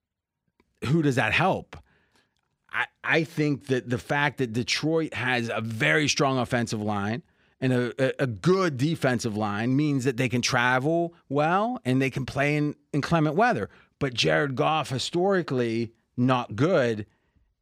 who does that help? I think that the fact that Detroit has a very strong offensive line and a, a good defensive line means that they can travel well and they can play in inclement weather. But Jared Goff historically not good